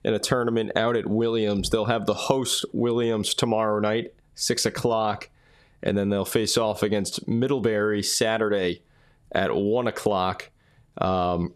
in a tournament out at Williams. They'll have the host Williams tomorrow night six o'clock and then they'll face off against Middlebury Saturday at one o'clock. um